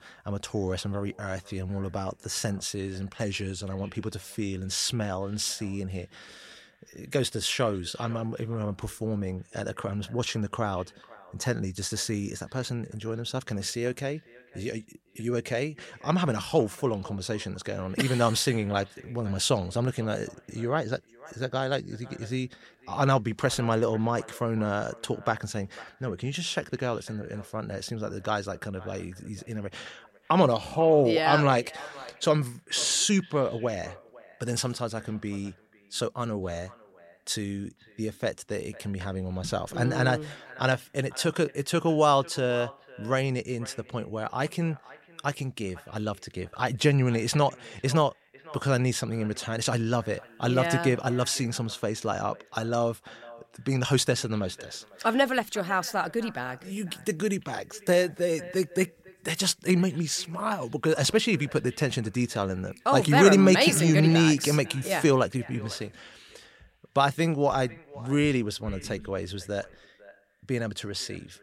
i'm a tourist i'm very earthy i'm all about the senses and pleasures and i want people to feel and smell and see and hear it goes to shows i'm, I'm even when i'm performing at a I'm watching the crowd intently just to see is that person enjoying themselves? can they see okay is you, are you okay i'm having a whole full-on conversation that's going on even though i'm singing like one of my songs i'm looking like you're right is that is that guy like? Is he, is he? And I'll be pressing my little mic, own, uh, talk back and saying, "No, wait, can you just check the girl that's in the in the front there? It seems like the guy's like kind of like he's in a. I'm on a whole. Yeah. I'm like, so I'm super aware, but then sometimes I can be so unaware to the effect that it can be having on myself. And mm. and, I, and I and I and it took a, it took a while to rein it into the point where I can I can give. I love to give. I genuinely. It's not. It's not. Because I need something in return. So I love it. I love yeah. to give. I love seeing someone's face light up. I love being the hostess and the hostess. I've never left your house without a goodie bag. You the goodie bags. They're, they they they they they just they make me smile because especially if you put the attention to detail in them, oh, like you really make it unique and make you yeah. feel like you've, you've been seen. But I think what I really was one of the takeaways was that being able to receive.